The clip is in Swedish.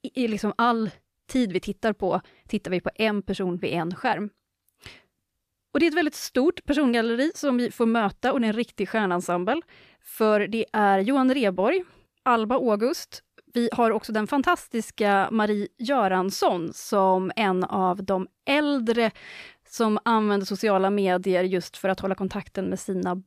i, i liksom all tid vi tittar på, tittar vi på en person vid en skärm. Och Det är ett väldigt stort persongalleri som vi får möta, och det är en riktig stjärnensemble. För det är Johan Reborg Alba August. Vi har också den fantastiska Marie Göransson som en av de äldre som använder sociala medier just för att hålla kontakten med sina